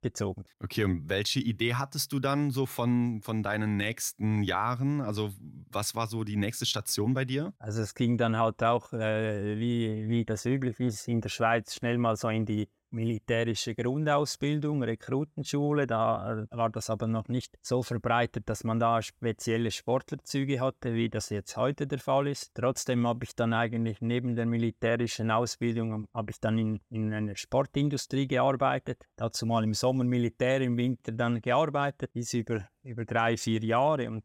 gezogen. Okay, und welche Idee hattest du dann so von von deinen nächsten Jahren? Also, was war so die nächste Station bei dir? Also, es ging dann halt auch, äh, wie, wie das üblich ist, in der Schweiz schnell mal so in die militärische Grundausbildung, Rekrutenschule. Da war das aber noch nicht so verbreitet, dass man da spezielle Sportlerzüge hatte, wie das jetzt heute der Fall ist. Trotzdem habe ich dann eigentlich neben der militärischen Ausbildung habe ich dann in, in einer Sportindustrie gearbeitet. Dazu mal im Sommer Militär, im Winter dann gearbeitet. Ist über über drei, vier Jahre und